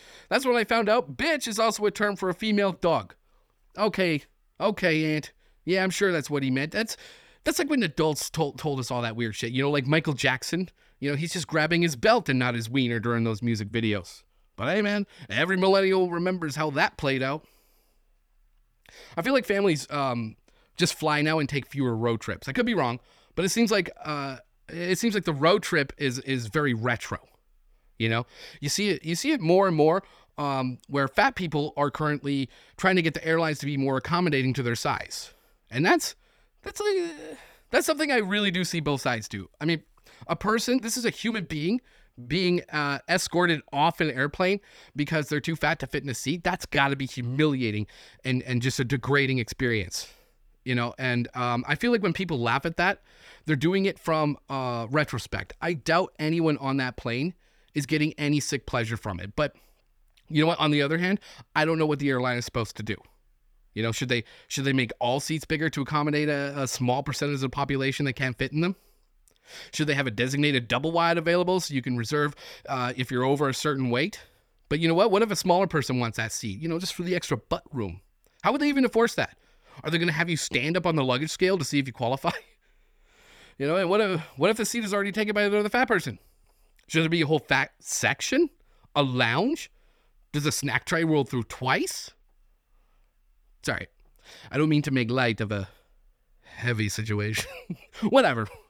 that's when I found out "bitch" is also a term for a female dog. Okay, okay, aunt. Yeah, I'm sure that's what he meant. That's that's like when adults told told us all that weird shit. You know, like Michael Jackson. You know, he's just grabbing his belt and not his wiener during those music videos. But hey, man! Every millennial remembers how that played out. I feel like families um, just fly now and take fewer road trips. I could be wrong, but it seems like uh, it seems like the road trip is is very retro. You know, you see it you see it more and more um, where fat people are currently trying to get the airlines to be more accommodating to their size. And that's that's like, uh, that's something I really do see both sides do. I mean, a person this is a human being being uh, escorted off an airplane because they're too fat to fit in a seat that's got to be humiliating and, and just a degrading experience you know and um, i feel like when people laugh at that they're doing it from uh, retrospect i doubt anyone on that plane is getting any sick pleasure from it but you know what on the other hand i don't know what the airline is supposed to do you know should they should they make all seats bigger to accommodate a, a small percentage of the population that can't fit in them should they have a designated double wide available so you can reserve uh, if you're over a certain weight? But you know what? What if a smaller person wants that seat? You know, just for the extra butt room. How would they even enforce that? Are they going to have you stand up on the luggage scale to see if you qualify? You know, and what, if, what if the seat is already taken by another fat person? Should there be a whole fat section? A lounge? Does a snack tray roll through twice? Sorry. I don't mean to make light of a heavy situation. Whatever.